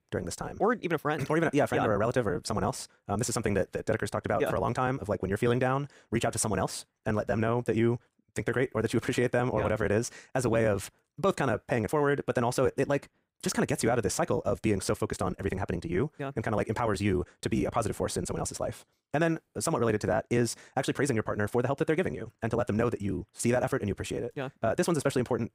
during this time or even a friend or even a, yeah, a friend yeah. or a relative or someone else um this is something that that Dedeker's talked about yeah. for a long time of like when you're feeling down reach out to someone else and let them know that you think they're great or that you appreciate them or yeah. whatever it is as a way of both kind of paying it forward but then also it, it like just kind of gets you out of this cycle of being so focused on everything happening to you yeah. and kind of like empowers you to be a positive force in someone else's life. And then somewhat related to that is actually praising your partner for the help that they're giving you and to let them know that you see that effort and you appreciate it. Yeah. Uh, this one's especially important